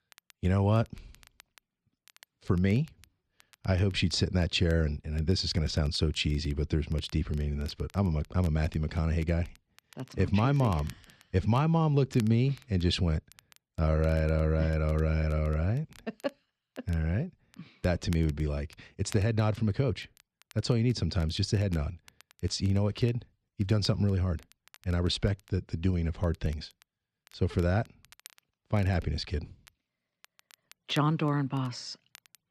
You know what? For me. I hope she'd sit in that chair, and, and this is going to sound so cheesy, but there's much deeper meaning in this. But I'm a I'm a Matthew McConaughey guy. That's if my easier. mom, if my mom looked at me and just went, "All right, all right, all right, all right, all right," that to me would be like it's the head nod from a coach. That's all you need sometimes just a head nod. It's you know what, kid, you've done something really hard, and I respect the the doing of hard things. So for that, find happiness, kid. John Doran Boss